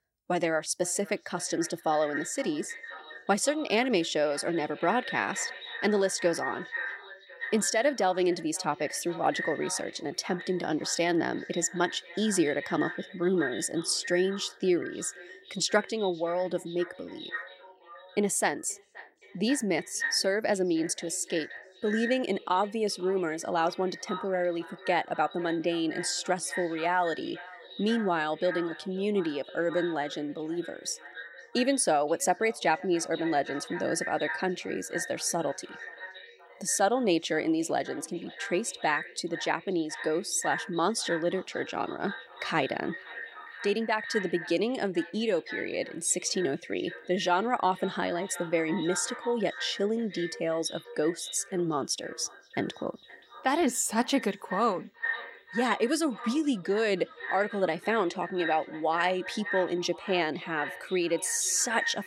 why there are specific customs to follow in the cities, why certain anime shows are never broadcast, and the list goes on. Instead of delving into these topics through logical research and attempting to understand them, it is much easier to come up with rumors and strange theories, constructing a world of make believe. In a sense, these myths serve as a means to escape believing in obvious rumors allows one to temporarily forget about the mundane and stressful reality meanwhile building a community of urban legend believers even so what separates japanese urban legends from those of other countries is their subtlety the subtle nature in these legends can be traced back to the japanese ghost slash monster literature genre kaidan Dating back to the beginning of the Edo period in 1603, the genre often highlights the very mystical yet chilling details of ghosts and monsters. End quote. That is such a good quote. Yeah, it was a really good article that I found talking about why people in Japan have created such a